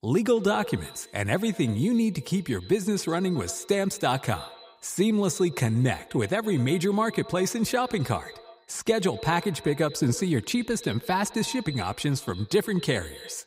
legal documents, and everything you need to keep your business running with Stamps.com seamlessly connect with every major marketplace and shopping cart. Schedule package pickups and see your cheapest and fastest shipping options from different carriers,